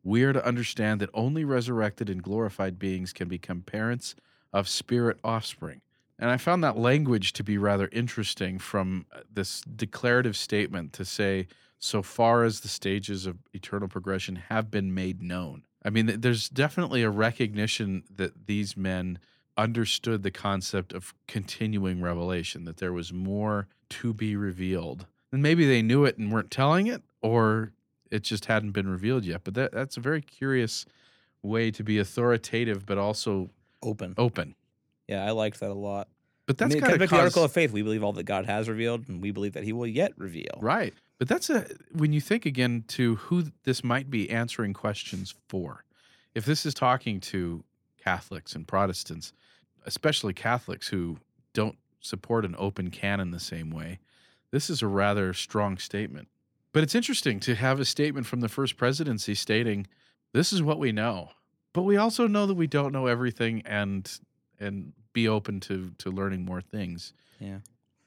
we are to understand that only resurrected and glorified beings can become parents of spirit offspring and I found that language to be rather interesting from this declarative statement to say, so far as the stages of eternal progression have been made known. I mean there's definitely a recognition that these men understood the concept of continuing revelation, that there was more to be revealed. And maybe they knew it and weren't telling it, or it just hadn't been revealed yet. But that, that's a very curious way to be authoritative but also open, open. Yeah, I like that a lot. But that's I mean, kind of like article of faith. We believe all that God has revealed and we believe that he will yet reveal. Right. But that's a when you think again to who this might be answering questions for. If this is talking to Catholics and Protestants, especially Catholics who don't support an open canon the same way, this is a rather strong statement. But it's interesting to have a statement from the first presidency stating, this is what we know, but we also know that we don't know everything and and be open to, to learning more things yeah